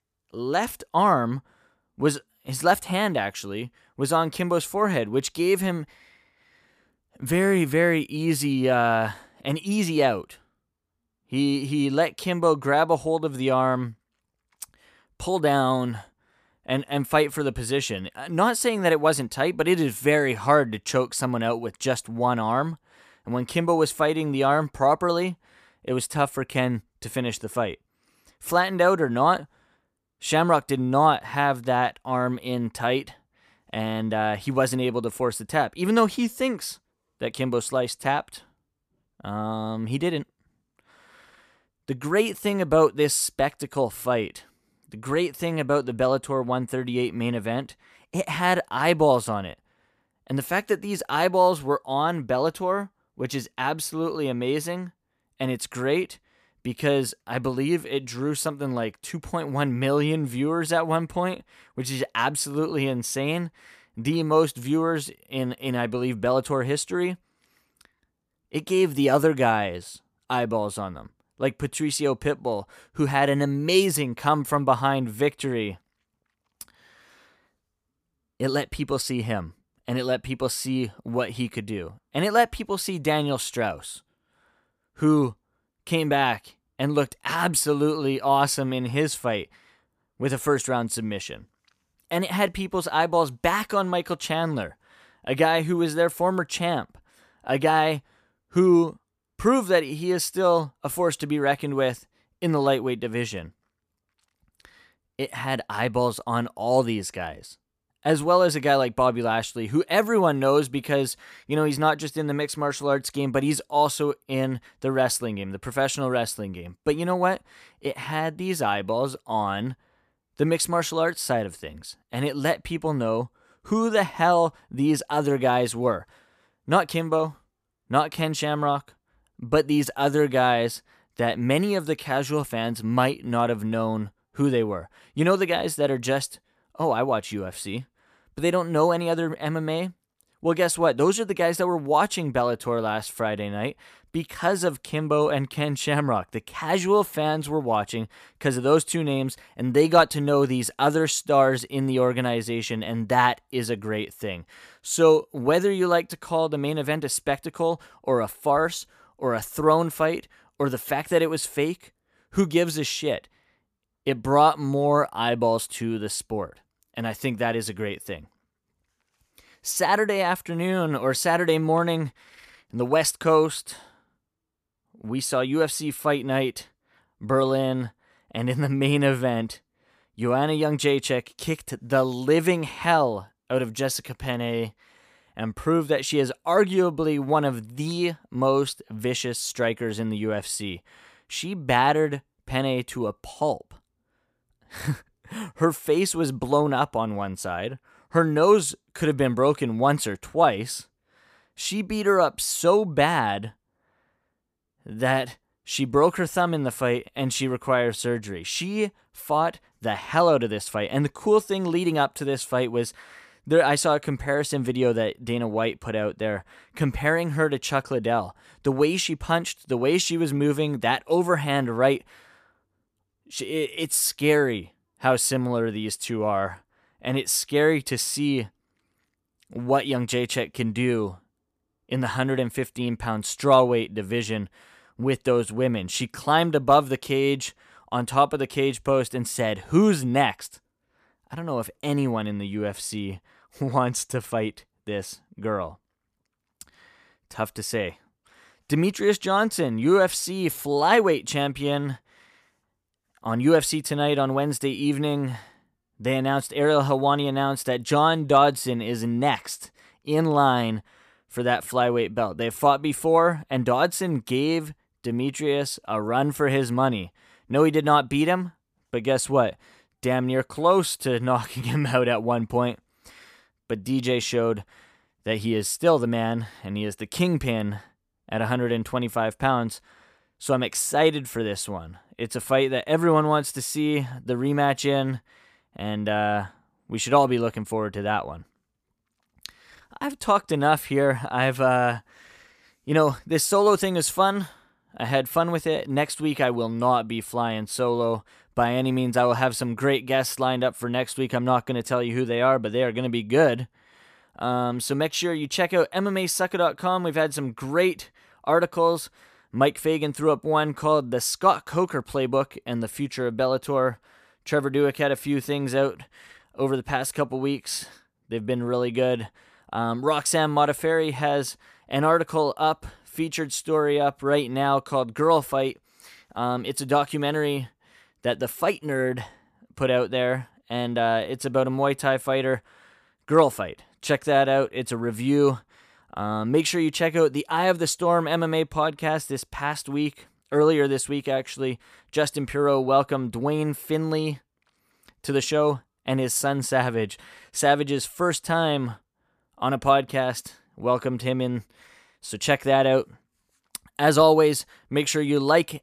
left arm was his left hand actually was on kimbo's forehead which gave him very very easy uh, an easy out he, he let kimbo grab a hold of the arm pull down and, and fight for the position I'm not saying that it wasn't tight but it is very hard to choke someone out with just one arm and when kimbo was fighting the arm properly it was tough for ken to finish the fight flattened out or not shamrock did not have that arm in tight and uh, he wasn't able to force the tap even though he thinks that kimbo sliced tapped um, he didn't the great thing about this spectacle fight the great thing about the Bellator 138 main event, it had eyeballs on it. And the fact that these eyeballs were on Bellator, which is absolutely amazing, and it's great because I believe it drew something like 2.1 million viewers at one point, which is absolutely insane. The most viewers in, in I believe, Bellator history, it gave the other guys eyeballs on them. Like Patricio Pitbull, who had an amazing come from behind victory. It let people see him and it let people see what he could do. And it let people see Daniel Strauss, who came back and looked absolutely awesome in his fight with a first round submission. And it had people's eyeballs back on Michael Chandler, a guy who was their former champ, a guy who. Prove that he is still a force to be reckoned with in the lightweight division. It had eyeballs on all these guys, as well as a guy like Bobby Lashley, who everyone knows because, you know, he's not just in the mixed martial arts game, but he's also in the wrestling game, the professional wrestling game. But you know what? It had these eyeballs on the mixed martial arts side of things, and it let people know who the hell these other guys were. Not Kimbo, not Ken Shamrock. But these other guys that many of the casual fans might not have known who they were. You know the guys that are just, oh, I watch UFC, but they don't know any other MMA? Well, guess what? Those are the guys that were watching Bellator last Friday night because of Kimbo and Ken Shamrock. The casual fans were watching because of those two names, and they got to know these other stars in the organization, and that is a great thing. So, whether you like to call the main event a spectacle or a farce, or a throne fight, or the fact that it was fake—who gives a shit? It brought more eyeballs to the sport, and I think that is a great thing. Saturday afternoon, or Saturday morning, in the West Coast, we saw UFC Fight Night Berlin, and in the main event, Joanna Young Jacek kicked the living hell out of Jessica Penne. And prove that she is arguably one of the most vicious strikers in the UFC. She battered Pene to a pulp. her face was blown up on one side. Her nose could have been broken once or twice. She beat her up so bad that she broke her thumb in the fight and she required surgery. She fought the hell out of this fight. And the cool thing leading up to this fight was. There, I saw a comparison video that Dana White put out there, comparing her to Chuck Liddell. The way she punched, the way she was moving, that overhand right—it's it, scary how similar these two are, and it's scary to see what young Jeycek can do in the hundred and fifteen-pound strawweight division with those women. She climbed above the cage, on top of the cage post, and said, "Who's next?" I don't know if anyone in the UFC wants to fight this girl. Tough to say. Demetrius Johnson, UFC flyweight champion on UFC tonight on Wednesday evening. They announced Ariel Hawani announced that John Dodson is next in line for that flyweight belt. They fought before and Dodson gave Demetrius a run for his money. No, he did not beat him, but guess what? Damn near close to knocking him out at one point. But DJ showed that he is still the man and he is the kingpin at 125 pounds. So I'm excited for this one. It's a fight that everyone wants to see the rematch in, and uh, we should all be looking forward to that one. I've talked enough here. I've, uh, you know, this solo thing is fun. I had fun with it. Next week, I will not be flying solo by any means. I will have some great guests lined up for next week. I'm not going to tell you who they are, but they are going to be good. Um, So make sure you check out MMAsucker.com. We've had some great articles. Mike Fagan threw up one called The Scott Coker Playbook and the Future of Bellator. Trevor Duick had a few things out over the past couple weeks, they've been really good. Um, roxanne Modafferi has an article up featured story up right now called girl fight um, it's a documentary that the fight nerd put out there and uh, it's about a muay thai fighter girl fight check that out it's a review um, make sure you check out the eye of the storm mma podcast this past week earlier this week actually justin piro welcomed dwayne finley to the show and his son savage savage's first time on a podcast welcomed him in so check that out as always make sure you like